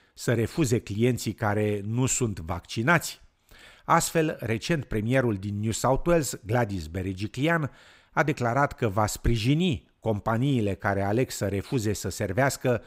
să refuze clienții care nu sunt vaccinați. Astfel, recent premierul din New South Wales, Gladys Berejiklian,